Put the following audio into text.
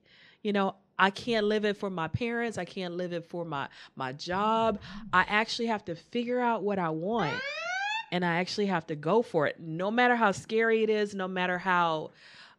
You know, I can't live it for my parents. I can't live it for my my job. I actually have to figure out what I want and I actually have to go for it no matter how scary it is, no matter how